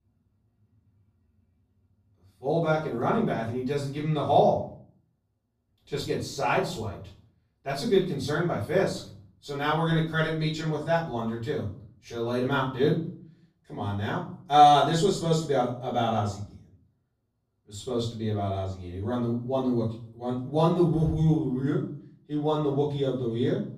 back and running back and he doesn't give him the hole. just gets sideswiped. That's a good concern by Fisk. So now we're going to credit Meacham with that blunder too. should have laid him out dude Come on now. Uh, this was supposed to be out, about Guillen. It was supposed to be about Ozyge he run the, won, the, won, won the won the, won the award. he won the Wookie of the Year